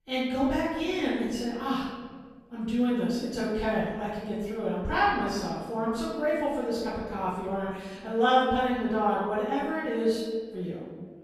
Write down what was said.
and go back in and say, Ah, I'm doing this. It's okay. I can get through it. I'm proud of myself, or I'm so grateful for this cup of coffee, or I love petting the dog, whatever it is. For you.